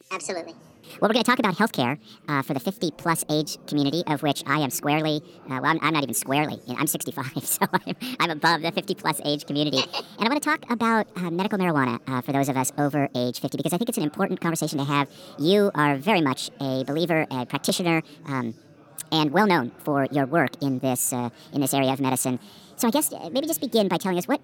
Absolutely well, we're going to talk about healthcare uh, for the fifty-plus age community, of which I am squarely. Uh, well, I'm I'm not even squarely. In, I'm sixty-five, so i I'm, I'm above the fifty-plus age community, and I want to talk about uh, medical marijuana uh, for those of us over age fifty, because I think it's an important conversation to have. You are very much a believer, a practitioner. Um, and well known for your work in this uh, in this area of medicine so i guess maybe just begin by telling us what